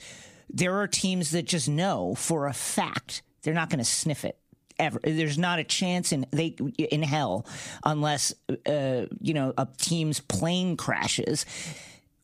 there are teams that just know for a fact they're not going to sniff it Ever. there's not a chance in they in hell unless uh, you know a team's plane crashes